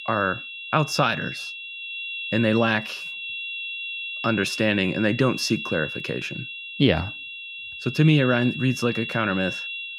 are outsiders and they lack understanding and they don't seek clarification yeah so to me it reads like a counter myth